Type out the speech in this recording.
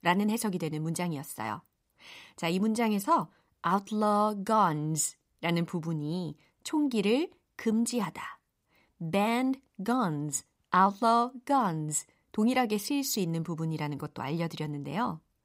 라는 해석이 되는 문장이었어요. 자, 이 문장에서 outlaw guns라는 부분이 총기를 금지하다. ban guns, outlaw guns 동일하게 쓰일 수 있는 부분이라는 것도 알려 드렸는데요.